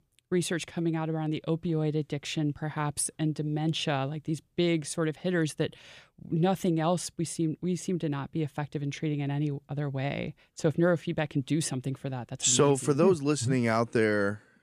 research coming out around the opioid addiction perhaps and dementia, like these big sort of hitters that nothing else we seem we seem to not be effective in treating in any other way. So if neurofeedback can do something for that that's amazing. So for those listening out there